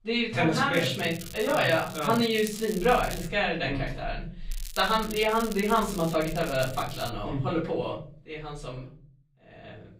det är ju Tom Hennes Hammersmith. Chef, typ. ja, ja, ja, han är ju svinbra, jag älskar den mm. karaktären. Så han, det, är han, det är han som har tagit över den facklan och mm. håller på. Det är han som